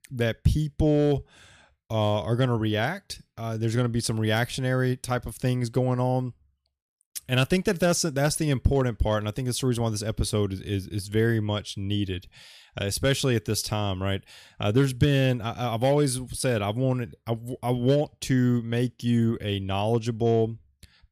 that people uh, are going to react. Uh, there's going to be some reactionary type of things going on, and I think that that's that's the important part. And I think that's the reason why this episode is, is, is very much needed, uh, especially at this time. Right? Uh, there's been I, I've always said I wanted I I want to make you a knowledgeable